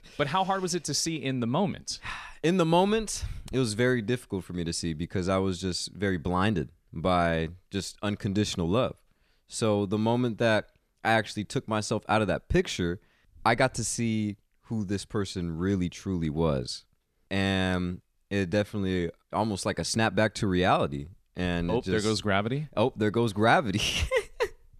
But how hard was it to see in the moment? In the moment, it was very difficult for me to see because I was just very blinded by just unconditional love. So the moment that I actually took myself out of that picture. I got to see who this person really, truly was, and it definitely, almost like a snap back to reality. And oh, just, there goes gravity! Oh, there goes gravity!